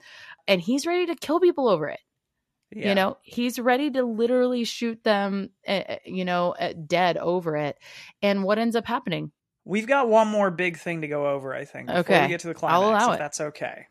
and he's ready to kill people over it yeah. you know he's ready to literally shoot them you know dead over it and what ends up happening We've got one more big thing to go over, I think. Okay. We get to the climax, that's it. okay.